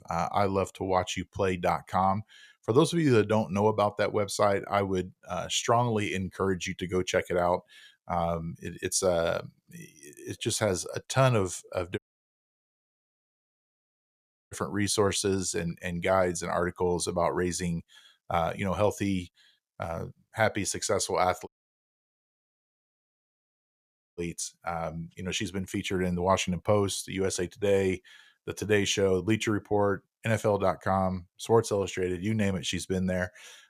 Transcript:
uh, I love to watch you play.com for those of you that don't know about that website I would uh, strongly encourage you to go check it out um, it, it's a uh, it just has a ton of, of different resources and, and guides and articles about raising, uh, you know, healthy, uh, happy, successful athletes. Um, you know, she's been featured in the Washington Post, the USA Today, The Today Show, Leacher Report, NFL.com, Sports Illustrated. You name it, she's been there.